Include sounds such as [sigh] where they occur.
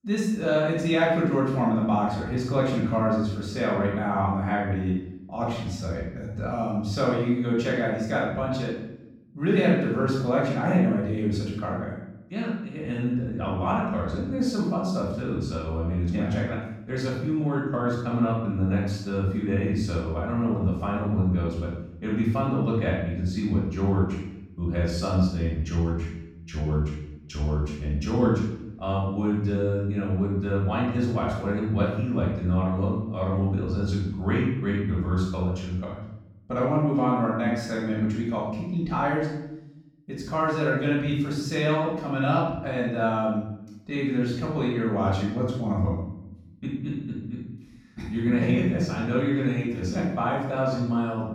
this uh, it's the actual George foreman the boxer his collection of cars is for sale right now on the Haggerty auction site at, um, so you can go check out he's got a bunch of really had a diverse collection I had no idea he was such a car guy yeah, and a lot of cars, and there's some fun stuff too. So, I mean, it's yeah. worth checking out. There's a few more cars coming up in the next uh, few days. So, I don't know when the final one goes, but it would be fun to look at. You can see what George, who has sons named George, George, George, and George, uh, would uh, you know would uh, wind his watch what he, what he liked in the automo- automobiles. And it's a great, great diverse collection of cars. But I want to move on to our next segment, which we call kicking tires. It's cars that are going to be for sale coming up. And, um, Dave, there's a couple of you're watching. What's one of them? [laughs] you're going to hate this. [laughs] I know you're going to hate this. A 5,000 okay. mile